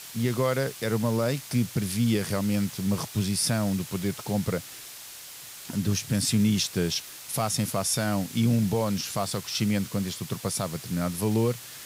e agora era uma lei que previa realmente uma reposição do poder de compra dos pensionistas face à inflação e um bónus face ao crescimento quando este ultrapassava passava determinado valor.